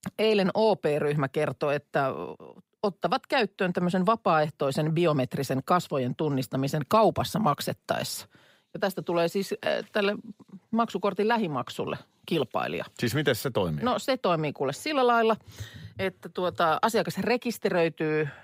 Eilen OP-ryhmä kertoi, että ottavat käyttöön tämmöisen vapaaehtoisen biometrisen kasvojen tunnistamisen kaupassa maksettaessa. Ja tästä tulee siis tälle maksukortin lähimaksulle kilpailija. Siis miten se toimii? No se toimii kuule sillä lailla. Että tuota, asiakas rekisteröityy